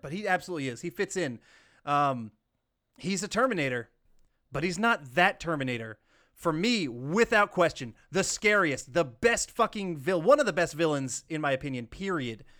but he absolutely is he fits in um he's a terminator but he's not that terminator for me without question the scariest the best fucking villain, one of the best villains in my opinion period